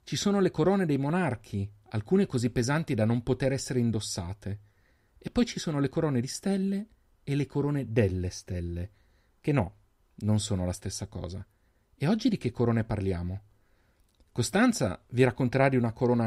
Ci sono le corone dei monarchi, alcune così pesanti da non poter essere indossate. E poi ci sono le corone di stelle e le corone delle stelle, che no, non sono la stessa cosa. E oggi di che corone parliamo? Costanza vi racconterà di una corona